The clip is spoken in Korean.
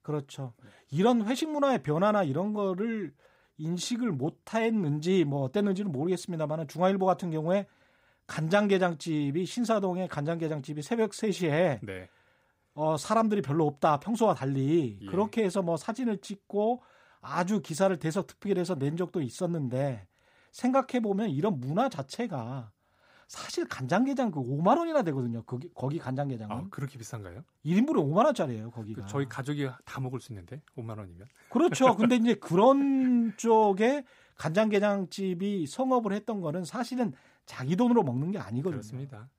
그렇죠. 이런 회식 문화의 변화나 이런 거를 인식을 못 했는지 뭐어는지는 모르겠습니다만 중앙일보 같은 경우에 간장게장집이 신사동에 간장게장집이 새벽 3시에 네. 어, 사람들이 별로 없다 평소와 달리 예. 그렇게 해서 뭐 사진을 찍고 아주 기사를 대서 특별해서 낸 적도 있었는데 생각해 보면 이런 문화 자체가 사실 간장게장 그 5만원이나 되거든요. 거기, 거기 간장게장은. 아, 그렇게 비싼가요? 1인분에 5만원 짜리예요 거기가. 그, 저희 가족이 다 먹을 수 있는데, 5만원이면. 그렇죠. 근데 이제 그런 쪽에 간장게장 집이 성업을 했던 거는 사실은 자기 돈으로 먹는 게 아니거든요. 그습니다